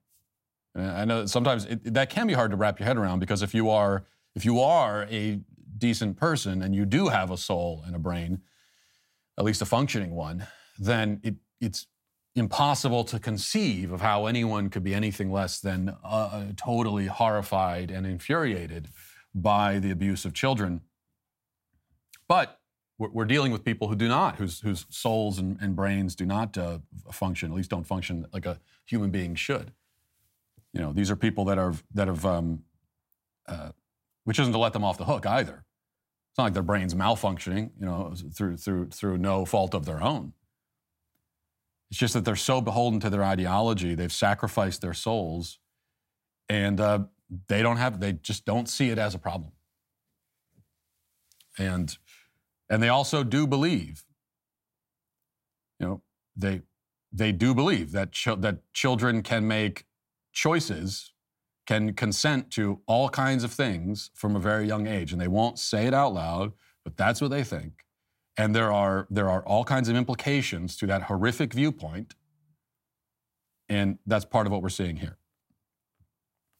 And I know that sometimes it, that can be hard to wrap your head around. Because if you are if you are a decent person and you do have a soul and a brain at least a functioning one then it, it's impossible to conceive of how anyone could be anything less than uh, totally horrified and infuriated by the abuse of children but we're dealing with people who do not whose, whose souls and, and brains do not uh, function at least don't function like a human being should you know these are people that are that have um, uh, which isn't to let them off the hook either it's not like their brains malfunctioning, you know, through through through no fault of their own. It's just that they're so beholden to their ideology, they've sacrificed their souls, and uh, they don't have. They just don't see it as a problem. And and they also do believe, you know, they they do believe that cho- that children can make choices. Can consent to all kinds of things from a very young age. And they won't say it out loud, but that's what they think. And there are, there are all kinds of implications to that horrific viewpoint. And that's part of what we're seeing here.